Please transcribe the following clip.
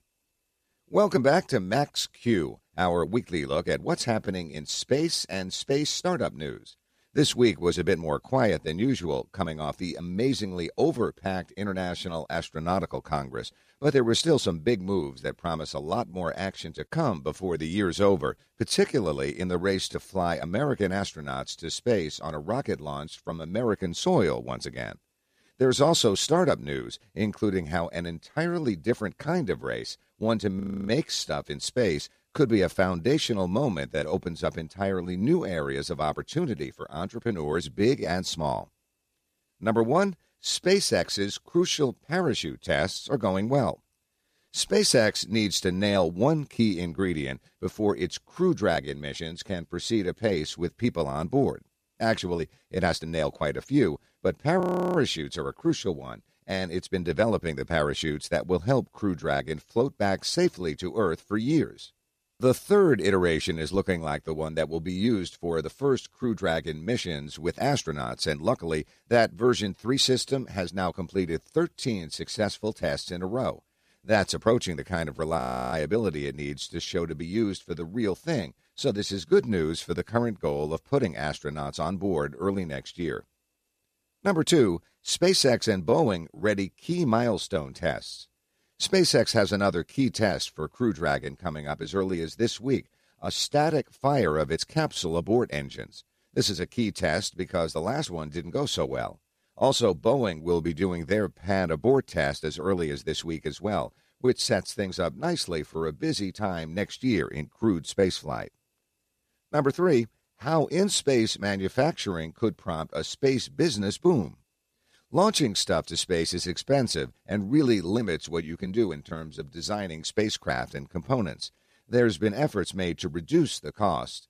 Welcome back to Max Q, our weekly look at what's happening in space and space startup news. This week was a bit more quiet than usual coming off the amazingly overpacked International Astronautical Congress, but there were still some big moves that promise a lot more action to come before the year's over, particularly in the race to fly American astronauts to space on a rocket launched from American soil once again. There's also startup news, including how an entirely different kind of race, one to make stuff in space, could be a foundational moment that opens up entirely new areas of opportunity for entrepreneurs, big and small. Number one SpaceX's crucial parachute tests are going well. SpaceX needs to nail one key ingredient before its Crew Dragon missions can proceed apace with people on board. Actually, it has to nail quite a few, but parachutes are a crucial one, and it's been developing the parachutes that will help Crew Dragon float back safely to Earth for years. The third iteration is looking like the one that will be used for the first Crew Dragon missions with astronauts, and luckily that version 3 system has now completed 13 successful tests in a row. That's approaching the kind of reliability it needs to show to be used for the real thing, so this is good news for the current goal of putting astronauts on board early next year. Number 2 SpaceX and Boeing ready key milestone tests. SpaceX has another key test for Crew Dragon coming up as early as this week, a static fire of its capsule abort engines. This is a key test because the last one didn't go so well. Also, Boeing will be doing their pad abort test as early as this week as well, which sets things up nicely for a busy time next year in crewed spaceflight. Number 3, how in-space manufacturing could prompt a space business boom. Launching stuff to space is expensive and really limits what you can do in terms of designing spacecraft and components. There's been efforts made to reduce the cost,